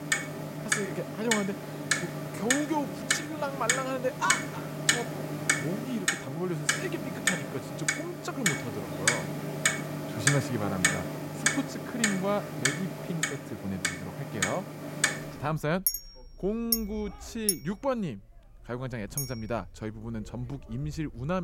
파스 이렇게 하려고 하는데 겨우겨우 붙일랑 말랑하는데 아더아파 목이 이렇게 담글려서 세게 삐끗하니까 진짜 꼼짝을 못하더라고요. 조심하시기 바랍니다. 스포츠 크림과 메디핑 세트 보내드리도록 할게요. 자, 다음 사연. 0976번님. 가요관장 애청자입니다. 저희 부부는 전북 임실